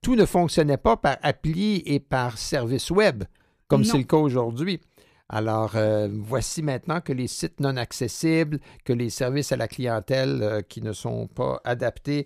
tout ne fonctionnait pas par appli et par service web, comme non. c'est le cas aujourd'hui. Alors, euh, voici maintenant que les sites non accessibles, que les services à la clientèle euh, qui ne sont pas adaptés